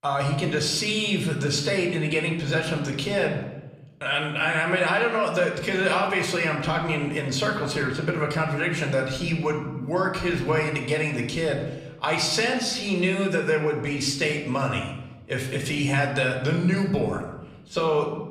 uh, he can deceive the state into getting possession of the kid. And I, I mean, I don't know, because obviously I'm talking in, in circles here. It's a bit of a contradiction that he would work his way into getting the kid. I sense he knew that there would be state money. If, if he had the the newborn so